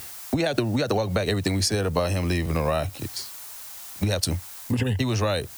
we have to we have to walk back everything we said about him leaving the Rockets. We have to. What do you mean? He was right.